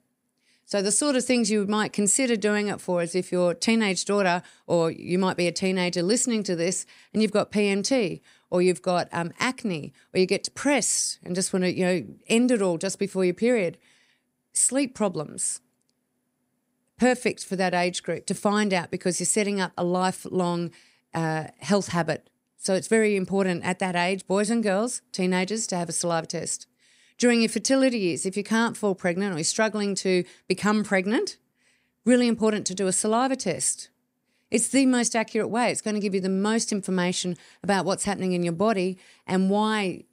So the sort of things you might consider doing it for is if your teenage daughter, or you might be a teenager listening to this, and you've got PMT, or you've got um, acne, or you get depressed and just want to, you know, end it all just before your period. Sleep problems. Perfect for that age group to find out because you're setting up a lifelong uh, health habit. So, it's very important at that age, boys and girls, teenagers, to have a saliva test. During your fertility years, if you can't fall pregnant or you're struggling to become pregnant, really important to do a saliva test. It's the most accurate way, it's going to give you the most information about what's happening in your body and why,